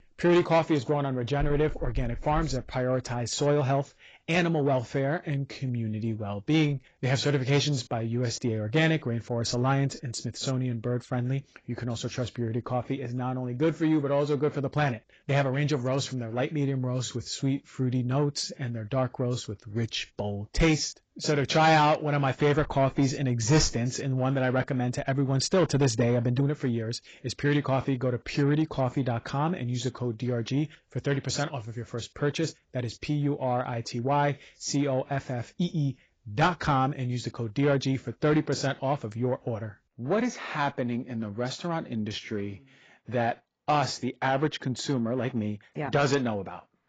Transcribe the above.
Purity coffee is grown on regenerative organic farms that prioritize soil health. Animal welfare and community well being. They have certifications by USDA Organic, Rainforest Alliance, and Smithsonian Bird Friendly. You can also trust Purity Coffee is not only good for you, but also good for the planet. They have a range of roasts from their light medium roast with sweet fruity notes and their dark roast with rich, bold taste. So, to try out one of my favorite coffees in existence and one that I recommend to everyone still to this day, I've been doing it for years, is Purity Coffee. Go to puritycoffee.com and use the code DRG. For 30% off of your first purchase, that is P-U-R-I-T-Y-C-O-F-F-E-E dot com and use the code DRG for 30% off of your order. What is happening in the restaurant industry that us, the average consumer like me, yeah. doesn't know about?